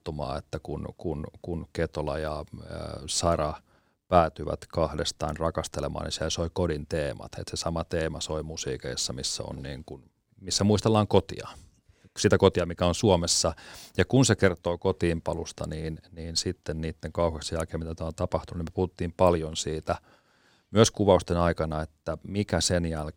että kun, kun, kun Ketola ja Sara päätyvät kahdestaan rakastelemaan, niin se soi kodin teemat. Et se sama teema soi musiikeissa, missä, on niin kun, missä muistellaan kotia sitä kotia, mikä on Suomessa. Ja kun se kertoo kotiinpalusta, niin, niin sitten niiden kauheksi jälkeen, mitä tämä on tapahtunut, niin me puhuttiin paljon siitä myös kuvausten aikana, että mikä sen